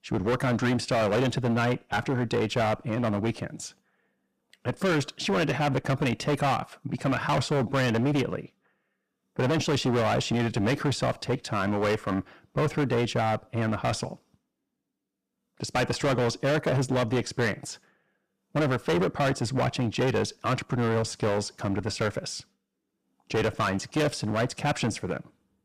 She would work on Dreamstar late into the night, after her day job, and on the weekends. At first, she wanted to have the company take off and become a household brand immediately. But eventually she realized she needed to make herself take time away from both her day job and the hustle. Despite the struggles, Erica has loved the experience. One of her favorite parts is watching Jada's entrepreneurial skills come to the surface. Jada finds gifts and writes captions for them.